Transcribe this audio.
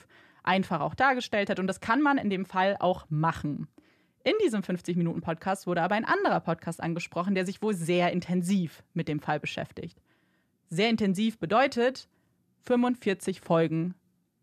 Einfach auch dargestellt hat und das kann man in dem Fall auch machen. In diesem 50-Minuten-Podcast wurde aber ein anderer Podcast angesprochen, der sich wohl sehr intensiv mit dem Fall beschäftigt. Sehr intensiv bedeutet 45 Folgen